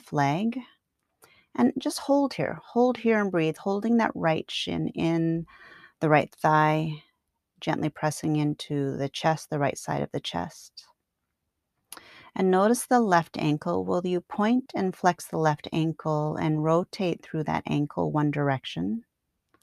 leg. And just hold here. Hold here and breathe, holding that right shin in the right thigh, gently pressing into the chest, the right side of the chest. And notice the left ankle. Will you point and flex the left ankle and rotate through that ankle one direction?